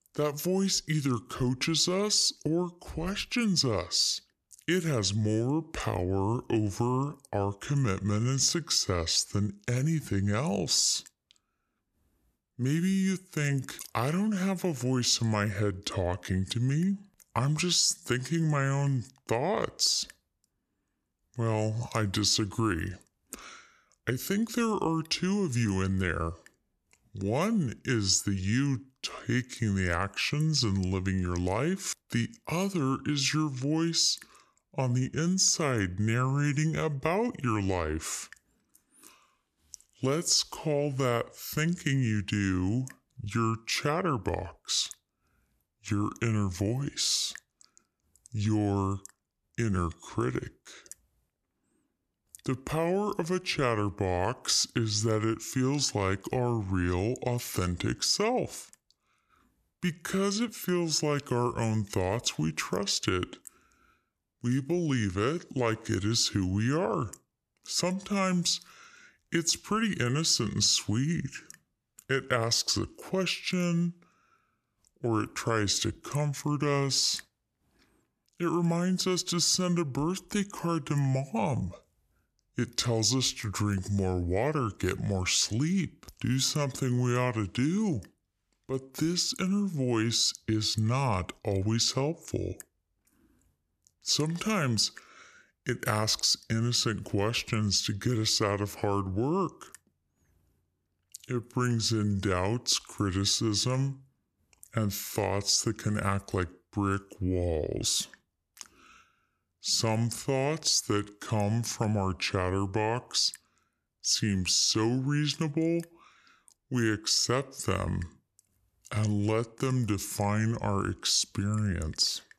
That voice either coaches us or questions us. It has more power over our commitment and success than anything else. Maybe you think, I don't have a voice in my head talking to me, I'm just thinking my own thoughts. Well, I disagree. I think there are two of you in there. One is the you taking the actions and living your life. The other is your voice on the inside narrating about your life. Let's call that thinking you do your chatterbox, your inner voice, your inner critic. The power of a chatterbox is that it feels like our real, authentic self. Because it feels like our own thoughts, we trust it. We believe it like it is who we are. Sometimes it's pretty innocent and sweet. It asks a question or it tries to comfort us. It reminds us to send a birthday card to mom. It tells us to drink more water, get more sleep, do something we ought to do. But this inner voice is not always helpful. Sometimes it asks innocent questions to get us out of hard work. It brings in doubts, criticism, and thoughts that can act like brick walls. Some thoughts that come from our chatterbox seem so reasonable. We accept them and let them define our experience.